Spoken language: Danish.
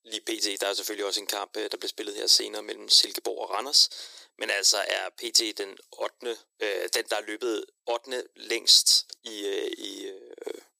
Lige P.T. der er selvfølgelig også en kamp, der bliver spillet her senere mellem Silkeborg og Randers. Men altså er P.T. den, 8., øh, den der løbede løbet 8. længst i, øh,